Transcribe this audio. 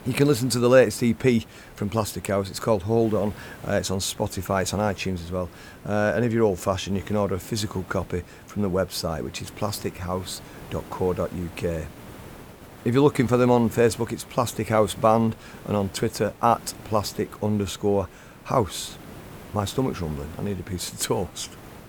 You can listen to the latest EP from Plastic House. It's called Hold On. Uh, it's on Spotify. It's on iTunes as well. Uh, and if you're old-fashioned, you can order a physical copy from the website, which is plastichouse.co.uk if you're looking for them on facebook it's plastic house band and on twitter at plastic underscore house my stomach's rumbling i need a piece of toast